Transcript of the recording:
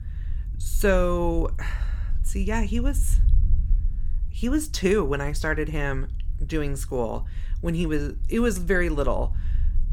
so let's see yeah he was he was two when i started him doing school when he was it was very little